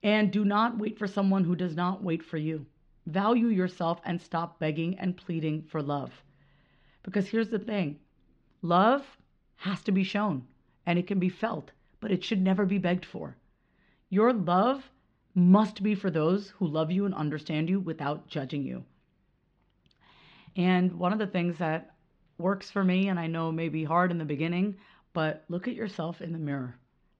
And do not wait for someone who does not wait for you value yourself and stop begging and pleading for love because here's the thing love has to be shown and it can be felt but it should never be begged for your love must be for those who love you and understand you without judging you. and one of the things that works for me and i know may be hard in the beginning but look at yourself in the mirror